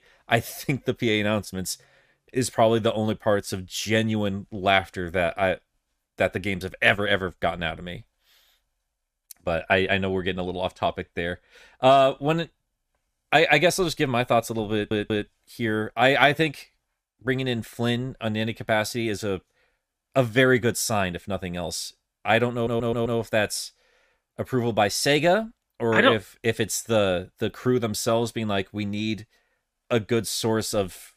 I think the PA announcements, is probably the only parts of genuine laughter that I that the games have ever ever gotten out of me. But I, I know we're getting a little off topic there. Uh when it, I, I guess I'll just give my thoughts a little bit here. I, I think bringing in Flynn on any capacity is a a very good sign if nothing else. I don't know if that's approval by Sega or if, if it's the the crew themselves being like we need a good source of